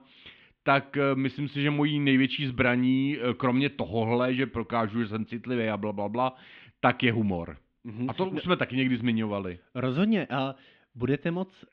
tak myslím si, že mojí největší zbraní, kromě tohohle, že prokážu, že jsem citlivý a bla, bla, bla tak je humor. Mm-hmm. A to už jsme ne... taky někdy zmiňovali. Rozhodně, a budete moc